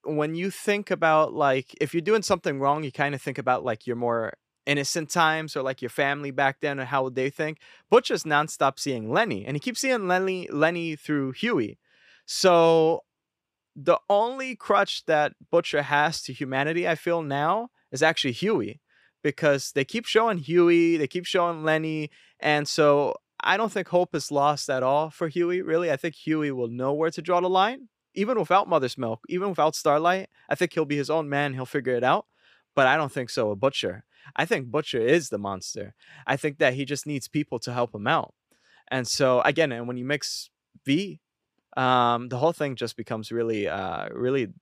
when you think about like if you're doing something wrong, you kind of think about like you're more. Innocent times, or like your family back then, or how would they think? Butcher's non-stop seeing Lenny, and he keeps seeing Lenny, Lenny through Huey. So the only crutch that Butcher has to humanity, I feel now, is actually Huey, because they keep showing Huey, they keep showing Lenny, and so I don't think hope is lost at all for Huey. Really, I think Huey will know where to draw the line, even without Mother's Milk, even without Starlight. I think he'll be his own man. He'll figure it out. But I don't think so, a Butcher. I think Butcher is the monster. I think that he just needs people to help him out, and so again, and when you mix V, um, the whole thing just becomes really, uh, really